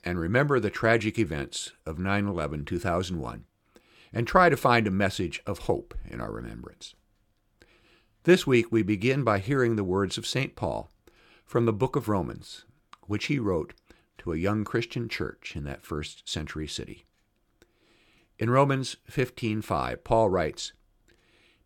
and remember the tragic events of 9/11 2001 and try to find a message of hope in our remembrance this week we begin by hearing the words of saint paul from the book of romans which he wrote to a young christian church in that first century city in romans 15:5 paul writes